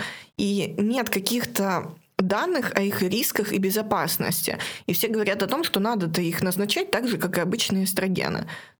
И нет каких-то данных о их рисках и безопасности. И все говорят о том, что надо-то их назначать так же, как и обычные эстрогены.